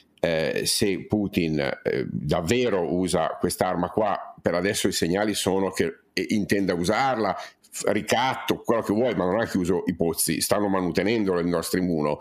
eh, se Putin eh, davvero usa quest'arma qua, per adesso i segnali sono che intenda usarla, ricatto, quello che vuoi, ma non ha chiuso i pozzi. Stanno mantenendo il nostro immuno.